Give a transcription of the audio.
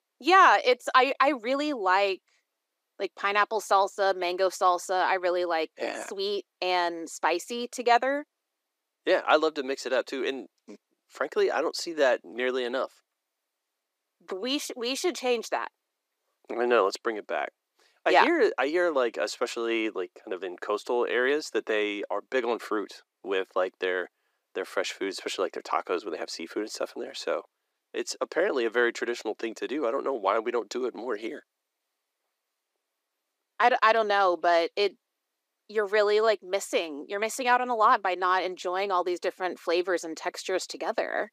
Yeah, it's I, I really like like pineapple salsa, mango salsa. I really like yeah. sweet and spicy together. Yeah, I love to mix it up too. And frankly, I don't see that nearly enough. We should we should change that. I know. Let's bring it back. I yeah. hear I hear like especially like kind of in coastal areas that they are big on fruit with like their their fresh food, especially like their tacos when they have seafood and stuff in there. So. It's apparently a very traditional thing to do. I don't know why we don't do it more here. I, d- I don't know, but it you're really like missing you're missing out on a lot by not enjoying all these different flavors and textures together.